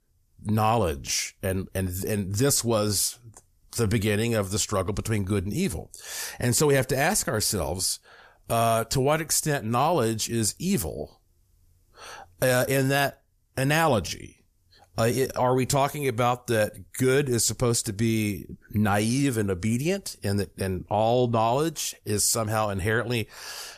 knowledge. And, and, and this was the beginning of the struggle between good and evil. And so we have to ask ourselves, uh, to what extent knowledge is evil, uh, in that analogy. Uh, it, are we talking about that good is supposed to be naive and obedient and that, and all knowledge is somehow inherently